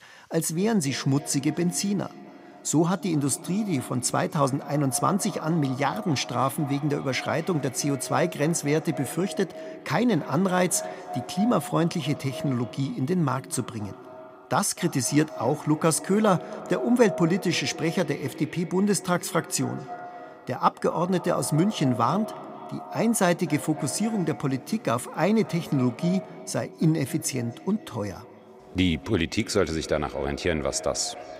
als wären sie schmutzige Benziner. So hat die Industrie, die von 2021 an Milliardenstrafen wegen der Überschreitung der CO2-Grenzwerte befürchtet, keinen Anreiz, die klimafreundliche Technologie in den Markt zu bringen. Das kritisiert auch Lukas Köhler, der umweltpolitische Sprecher der FDP-Bundestagsfraktion. Der Abgeordnete aus München warnt, die einseitige Fokussierung der Politik auf eine Technologie sei ineffizient und teuer. Die Politik sollte sich danach orientieren, was das